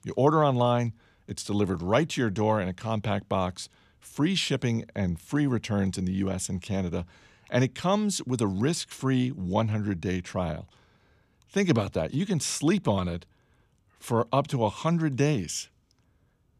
You order online, it's delivered right to your door in a compact box, free shipping and free returns in the US and Canada. And it comes with a risk free 100 day trial. Think about that. You can sleep on it for up to 100 days.